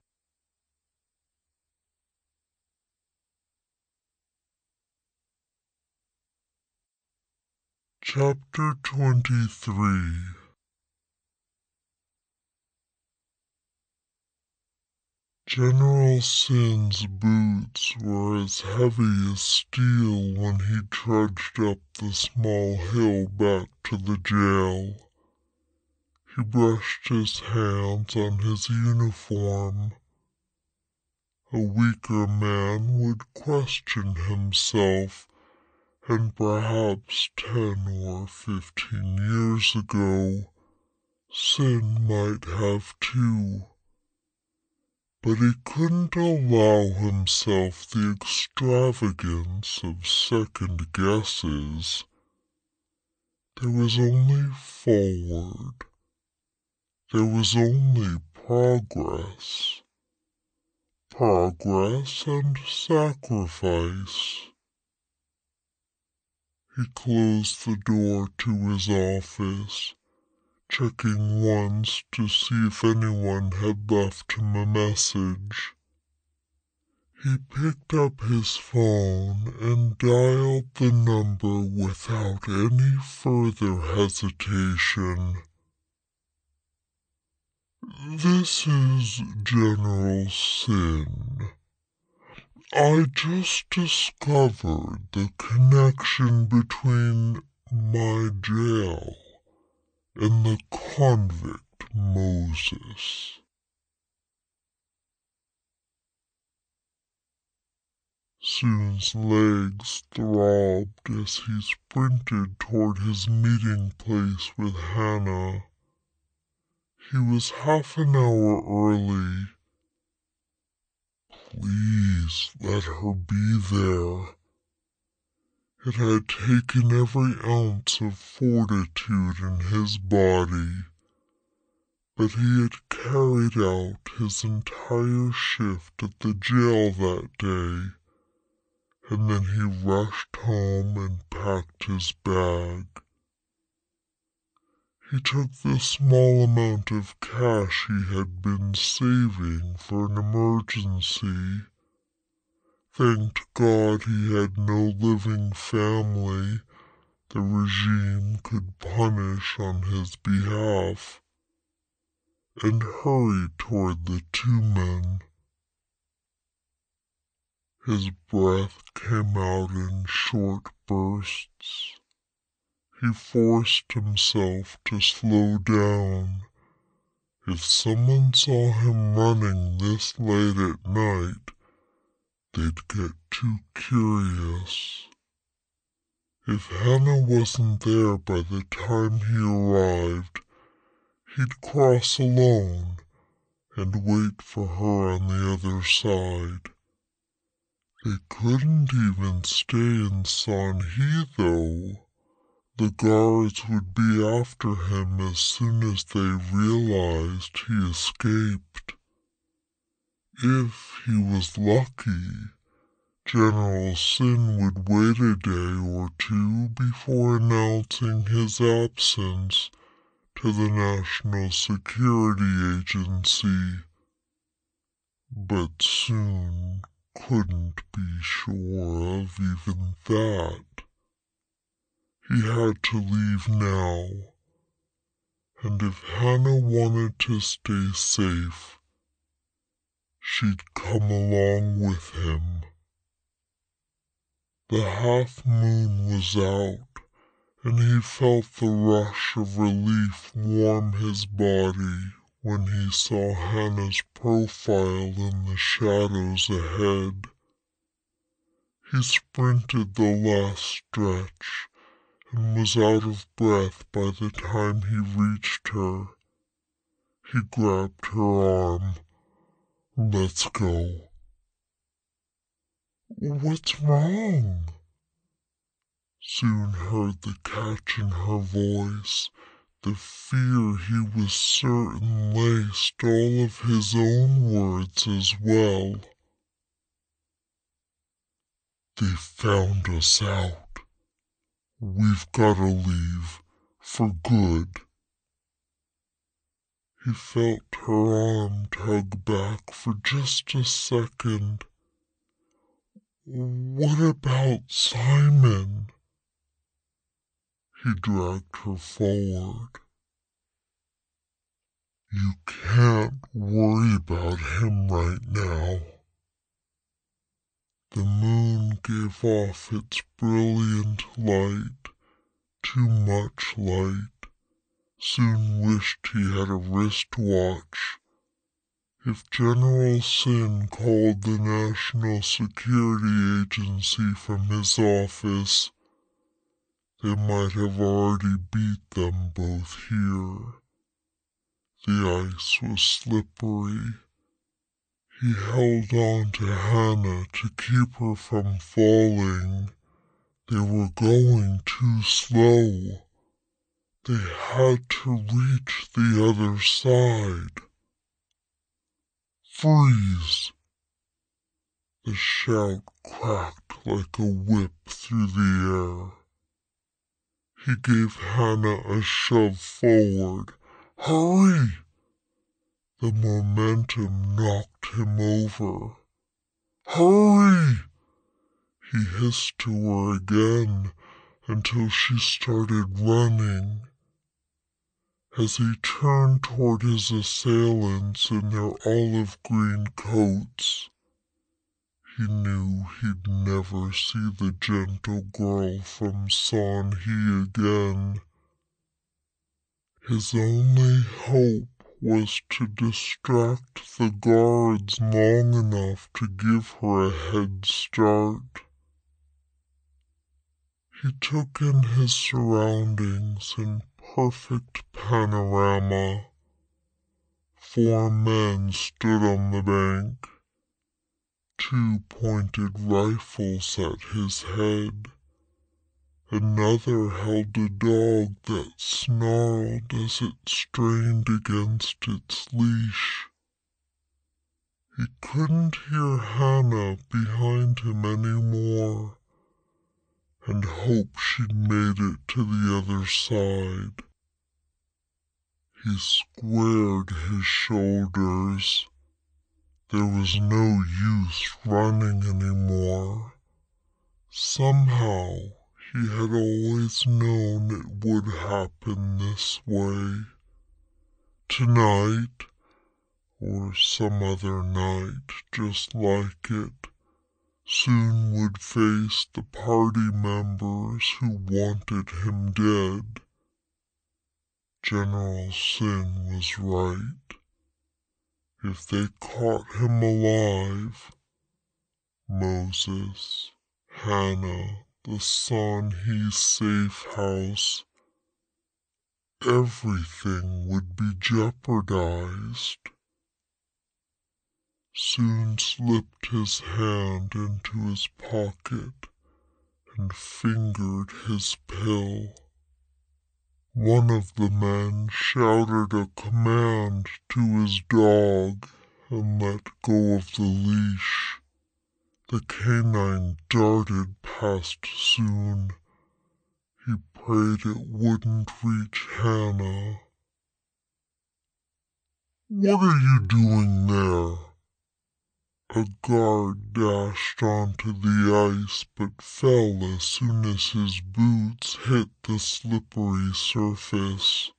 Chapter 23 General Sin's boots were as heavy as steel when he trudged up the small hill back to the jail. He brushed his hands on his uniform. A weaker man would question himself, and perhaps ten or fifteen years ago, sin might have too. But he couldn't allow himself the extravagance of second guesses. There was only forward. There was only progress. Progress and sacrifice. He closed the door to his office, checking once to see if anyone had left him a message. He picked up his phone and dialed the number without any further hesitation. This is General Sin. I just discovered the connection between my jail and the convict Moses. Soon's legs throbbed as he sprinted toward his meeting place with Hannah. He was half an hour early. Please let her be there. It had taken every ounce of fortitude in his body, but he had carried out his entire shift at the jail that day, and then he rushed home and packed his bag. He took the small amount of cash he had been saving for an emergency, thanked God he had no living family the regime could punish on his behalf, and hurried toward the two men. His breath came out in short bursts. He forced himself to slow down. If someone saw him running this late at night, they'd get too curious. If Hannah wasn't there by the time he arrived, he'd cross alone and wait for her on the other side. They couldn't even stay in San Hee, though. The guards would be after him as soon as they realized he escaped. If he was lucky, General Sin would wait a day or two before announcing his absence to the National Security Agency, but soon couldn't be sure of even that. He had to leave now, and if Hannah wanted to stay safe, she'd come along with him. The half moon was out, and he felt the rush of relief warm his body when he saw Hannah's profile in the shadows ahead. He sprinted the last stretch and was out of breath by the time he reached her. He grabbed her arm. Let's go. What's wrong? Soon heard the catch in her voice, the fear he was certain laced all of his own words as well. They found us out. We've got to leave for good. He felt her arm tug back for just a second. What about Simon? He dragged her forward. You can't worry about him right now. The moon gave off its brilliant light, too much light. Soon wished he had a wristwatch. If General Sin called the National Security Agency from his office, they might have already beat them both here. The ice was slippery. He held on to Hannah to keep her from falling. They were going too slow. They had to reach the other side. Freeze! The shout cracked like a whip through the air. He gave Hannah a shove forward. Hurry! The momentum knocked him over. Hurry! he hissed to her again until she started running. As he turned toward his assailants in their olive green coats, he knew he'd never see the gentle girl from San He again. His only hope was to distract the guards long enough to give her a head start. He took in his surroundings in perfect panorama. Four men stood on the bank, two pointed rifles at his head, another held a dog that snarled as it strained against its leash. He couldn't hear Hannah behind him any more, and hoped she'd made it to the other side. He squared his shoulders. There was no use running anymore. Somehow he had always known it would happen this way. Tonight, or some other night just like it, soon would face the party members who wanted him dead. General Sin was right. If they caught him alive, Moses, Hannah, the son, He safe house, everything would be jeopardized soon slipped his hand into his pocket and fingered his pill one of the men shouted a command to his dog and let go of the leash the canine darted past soon he prayed it wouldn't reach hannah what are you doing there a guard dashed onto the ice but fell as soon as his boots hit the slippery surface